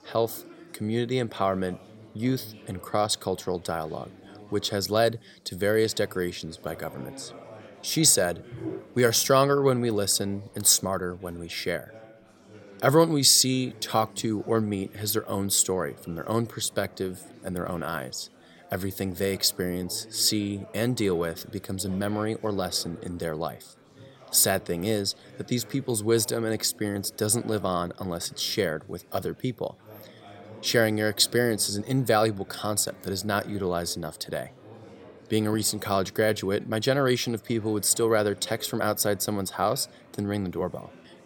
health, community empowerment, youth, and cross-cultural dialogue, which has led to various decorations by governments. She said, We are stronger when we listen and smarter when we share. Everyone we see, talk to, or meet has their own story from their own perspective and their own eyes. Everything they experience, see, and deal with becomes a memory or lesson in their life. The sad thing is that these people's wisdom and experience doesn't live on unless it's shared with other people. Sharing your experience is an invaluable concept that is not utilized enough today. Being a recent college graduate, my generation of people would still rather text from outside someone's house than ring the doorbell.